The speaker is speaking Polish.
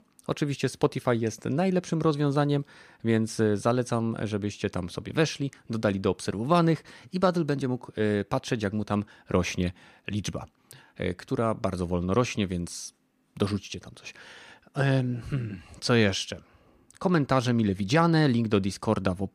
Oczywiście Spotify jest najlepszym rozwiązaniem, więc zalecam, żebyście tam sobie weszli, dodali do obserwowanych i Badl będzie mógł patrzeć, jak mu tam rośnie liczba, która bardzo wolno rośnie, więc dorzućcie tam coś. Co jeszcze? Komentarze mile widziane, link do Discorda w